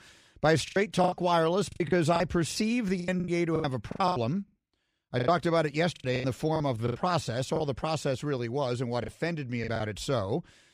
by straight talk wireless because i perceive the nba to have a problem i talked about it yesterday in the form of the process all the process really was and what offended me about it so